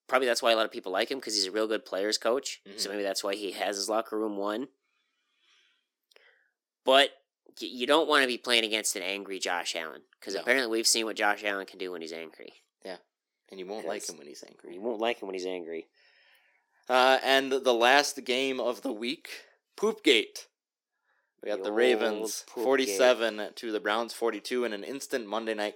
probably that's why a lot of people like him because he's a real good players coach. Mm-hmm. So maybe that's why he has his locker room one. But you don't want to be playing against an angry Josh Allen because no. apparently we've seen what Josh Allen can do when he's angry. Yeah. And you won't that's, like him when he's angry. You won't like him when he's angry. Uh, and the last game of the week Poopgate. We got the, the Ravens 47 game. to the Browns 42 in an instant Monday Night